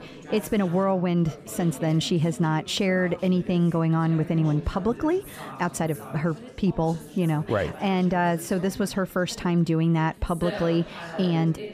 it's been a whirlwind since then. She has not shared anything going on with anyone publicly outside of her people, you know. Right. And uh, so this was her first time doing that publicly. And